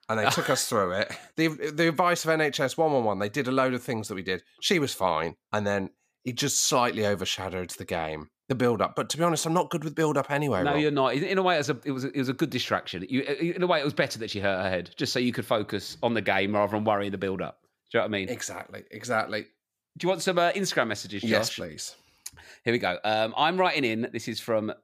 and they took us through it. The, the advice of NHS 111, they did a load of things that we did. She was fine. And then it just slightly overshadowed the game, the build up. But to be honest, I'm not good with build up anyway. No, Rob. you're not. In a way, it was a, it, was a, it was a good distraction. In a way, it was better that she hurt her head just so you could focus on the game rather than worry the build up. Do you know what I mean? Exactly, exactly. Do you want some uh, Instagram messages? Josh? Yes, please. Here we go. Um, I'm writing in. This is from.